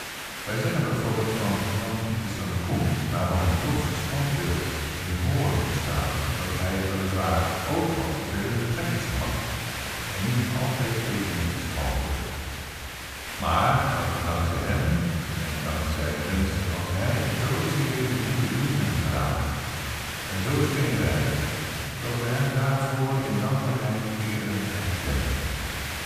Wij zeggen bijvoorbeeld van Jan Pieterszoon Koen... waarvan een trots standbeeld in Hoorn staat... dat hij weliswaar ook wat vervelende trekjes had... en niet altijd even netjes handelde. Maar dat we dankzij hem en dankzij mensen als hij... zozeer in goede doen zijn geraakt... En zo steenrijk, dat we hem daarvoor in dankbaarheid eren en gedenken.